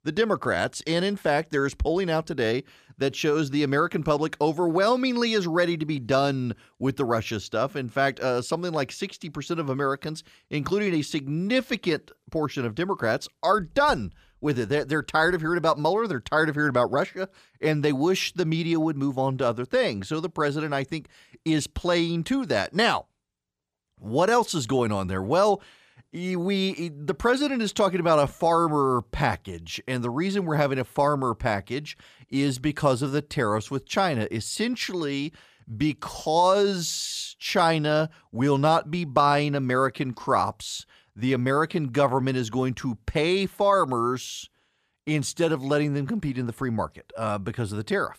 the Democrats. And in fact, there is polling out today that shows the American public overwhelmingly is ready to be done with the Russia stuff. In fact, uh, something like 60% of Americans, including a significant portion of Democrats, are done. With it. They're tired of hearing about Mueller. They're tired of hearing about Russia. And they wish the media would move on to other things. So the president, I think, is playing to that. Now, what else is going on there? Well, we the president is talking about a farmer package. And the reason we're having a farmer package is because of the tariffs with China. Essentially, because China will not be buying American crops. The American government is going to pay farmers instead of letting them compete in the free market uh, because of the